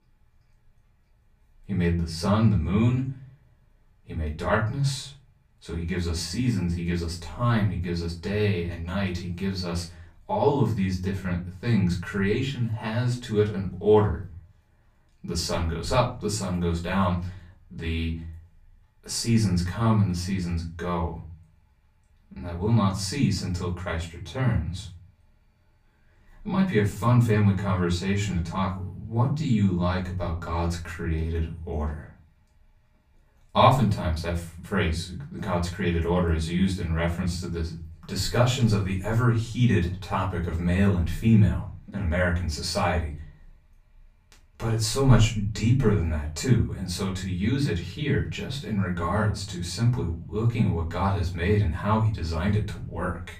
He made the sun, the moon, He made darkness. So, He gives us seasons, He gives us time, He gives us day and night, He gives us all of these different things. Creation has to it an order. The sun goes up, the sun goes down, the seasons come and the seasons go. And that will not cease until christ returns it might be a fun family conversation to talk what do you like about god's created order oftentimes that phrase god's created order is used in reference to the discussions of the ever heated topic of male and female in american society. But it's so much deeper than that, too. And so to use it here, just in regards to simply looking at what God has made and how He designed it to work,